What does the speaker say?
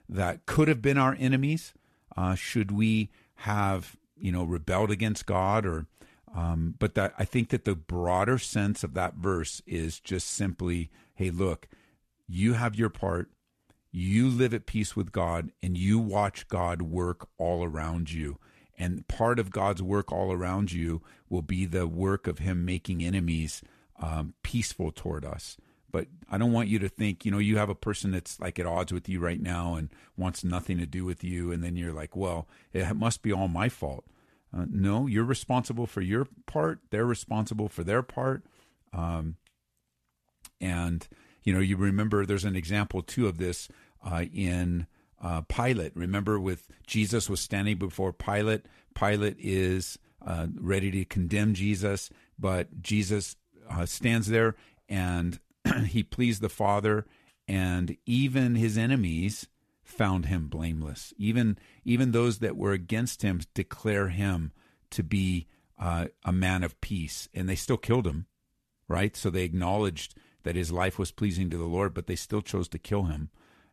that could have been our enemies, uh, should we have, you know, rebelled against God. Or, um, but that I think that the broader sense of that verse is just simply, hey, look, you have your part. You live at peace with God and you watch God work all around you. And part of God's work all around you will be the work of Him making enemies um, peaceful toward us. But I don't want you to think, you know, you have a person that's like at odds with you right now and wants nothing to do with you. And then you're like, well, it must be all my fault. Uh, no, you're responsible for your part. They're responsible for their part. Um, and. You know you remember there's an example too of this uh, in uh, Pilate, remember with Jesus was standing before Pilate, Pilate is uh, ready to condemn Jesus, but jesus uh, stands there and he pleased the Father, and even his enemies found him blameless even even those that were against him declare him to be uh, a man of peace, and they still killed him, right, so they acknowledged that his life was pleasing to the lord but they still chose to kill him